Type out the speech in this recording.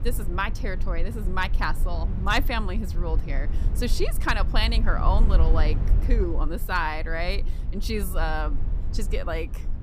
This is my territory. This is my castle. My family has ruled here. So she's kind of planning her own little like coup on the side, right? And she's um uh, she's get like